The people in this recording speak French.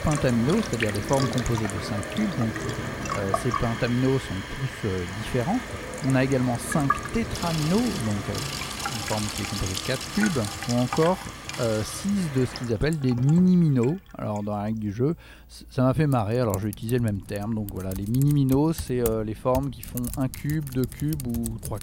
Pentaminos, c'est-à-dire des formes composées de 5 cubes donc euh, ces pentaminaux sont tous euh, différents. On a également 5 tétraminaux, donc avec une forme qui est composée de 4 cubes, ou encore 6 euh, de ce qu'ils appellent des mini-minos. Alors, dans la règle du jeu, c- ça m'a fait marrer, alors j'ai utilisé le même terme. Donc, voilà, les mini-minos, c'est euh, les formes qui font 1 cube, 2 cubes ou 3